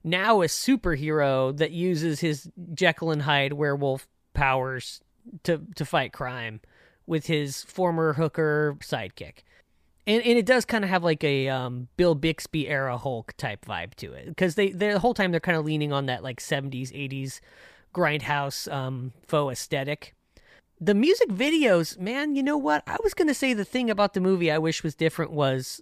now a superhero that uses his Jekyll and Hyde werewolf powers to, to fight crime with his former hooker sidekick. And, and it does kind of have like a um, Bill Bixby era Hulk type vibe to it, because they, the whole time they're kind of leaning on that like 70s, 80s grindhouse um, faux aesthetic. The music videos, man, you know what? I was going to say the thing about the movie I wish was different was